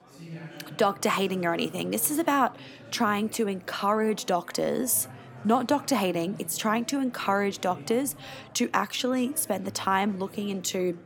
doctor hating or anything. This is about trying to encourage doctors, not doctor hating, it's trying to encourage doctors to actually spend the time looking into.